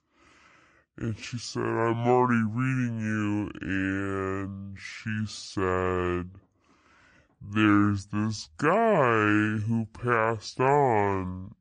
And she said, "I'm already reading you." And she said, "There's this guy who passed on.